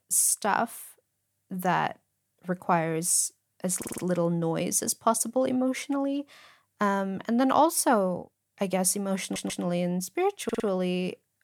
stuff that requires, as little noise as possible emotionally, um, and then also, I guess, emotionally and spiritually.